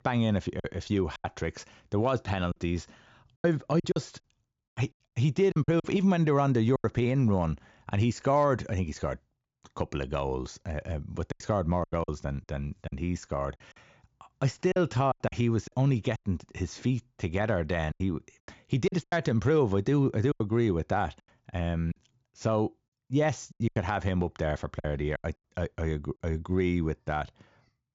bang in a, f- a few a hat tricks. There was penalties. I've I just I, he did improve even when they were on the European run and he scored. I think he scored. Couple of goals, uh, uh, but they scored more goals than, than than he scored. I still thought that he was only getting his feet together. Then he he did start to improve. I do I do agree with that. Um, so yes, you could have him up there for player of the year. I I, I, ag- I agree with that.